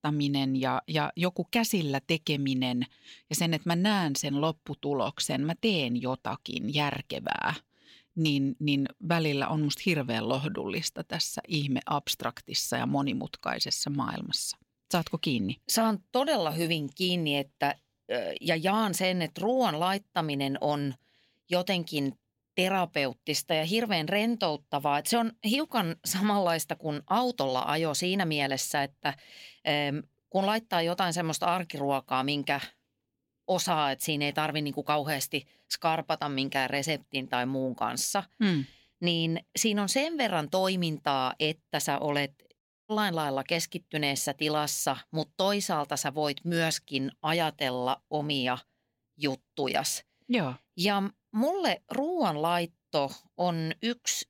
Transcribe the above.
ja, ja, joku käsillä tekeminen ja sen, että mä näen sen lopputuloksen, mä teen jotakin järkevää. Niin, niin, välillä on musta hirveän lohdullista tässä ihme abstraktissa ja monimutkaisessa maailmassa. Saatko kiinni? Saan todella hyvin kiinni, että ja jaan sen, että ruoan laittaminen on jotenkin terapeuttista ja hirveän rentouttavaa. Että se on hiukan samanlaista kuin autolla ajo siinä mielessä, että kun laittaa jotain semmoista arkiruokaa, minkä osaa, että siinä ei tarvitse niin kauheasti skarpata minkään reseptin tai muun kanssa, hmm. niin siinä on sen verran toimintaa, että sä olet jollain lailla keskittyneessä tilassa, mutta toisaalta sä voit myöskin ajatella omia juttuja. Ja mulle laitto on yksi